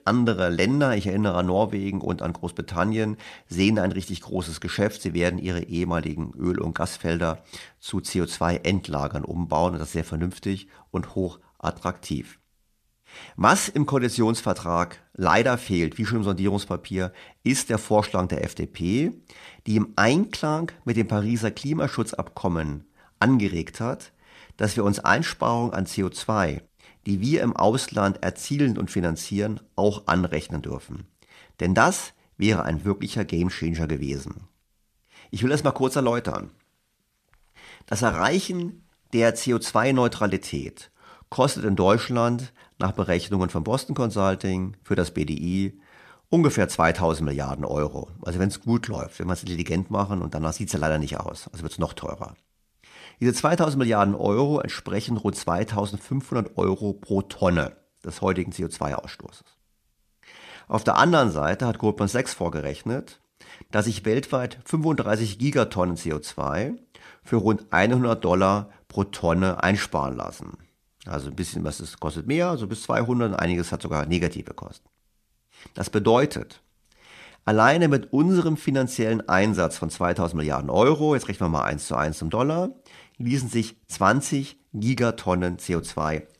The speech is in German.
Andere Länder, ich erinnere an Norwegen und an Großbritannien, sehen ein richtig großes Geschäft. Sie werden ihre ehemaligen Öl- und Gasfelder zu CO2-Endlagern umbauen. Das ist sehr vernünftig und hochattraktiv. Was im Koalitionsvertrag leider fehlt, wie schon im Sondierungspapier, ist der Vorschlag der FDP, die im Einklang mit dem Pariser Klimaschutzabkommen Angeregt hat, dass wir uns Einsparungen an CO2, die wir im Ausland erzielen und finanzieren, auch anrechnen dürfen. Denn das wäre ein wirklicher Game Changer gewesen. Ich will das mal kurz erläutern. Das Erreichen der CO2-Neutralität kostet in Deutschland nach Berechnungen von Boston Consulting für das BDI ungefähr 2000 Milliarden Euro. Also wenn es gut läuft, wenn wir es intelligent machen und danach sieht es ja leider nicht aus, also wird es noch teurer. Diese 2.000 Milliarden Euro entsprechen rund 2.500 Euro pro Tonne des heutigen CO2-Ausstoßes. Auf der anderen Seite hat Group 6 vorgerechnet, dass sich weltweit 35 Gigatonnen CO2 für rund 100 Dollar pro Tonne einsparen lassen. Also ein bisschen was es kostet mehr, so also bis 200. Einiges hat sogar negative Kosten. Das bedeutet Alleine mit unserem finanziellen Einsatz von 2000 Milliarden Euro, jetzt rechnen wir mal 1 zu 1 zum Dollar, ließen sich 20 Gigatonnen CO2